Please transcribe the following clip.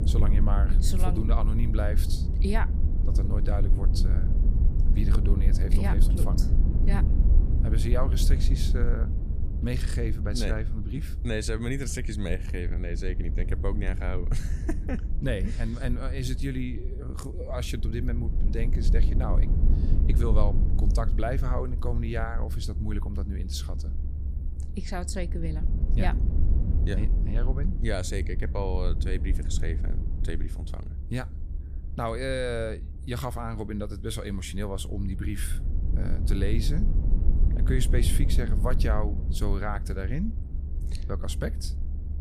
Zolang je maar Zolang... voldoende anoniem blijft, ja. dat er nooit duidelijk wordt uh, wie er gedoneerd heeft of ja, heeft ontvangen. Klopt. Ja. Hebben ze jouw restricties uh, meegegeven bij het schrijven nee. van de brief? Nee, ze hebben me niet restricties meegegeven. Nee, zeker niet. En ik heb er ook niet aan gehouden. nee, en, en is het jullie, als je het op dit moment moet bedenken, zeg je nou, ik, ik wil wel contact blijven houden de komende jaren? Of is dat moeilijk om dat nu in te schatten? Ik zou het zeker willen. Ja. Ja, ja. En, en jij, Robin? Ja, zeker. Ik heb al twee brieven geschreven en twee brieven ontvangen. Ja. Nou, uh, je gaf aan, Robin, dat het best wel emotioneel was om die brief. Te lezen. En kun je specifiek zeggen wat jou zo raakte daarin? Welk aspect?